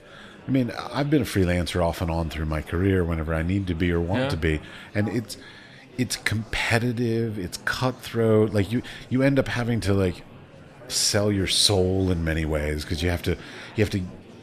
I mean, I've been a freelancer off and on through my career, whenever I need to be or want yeah. to be. And it's it's competitive, it's cutthroat. Like you you end up having to like sell your soul in many ways, because you have to you have to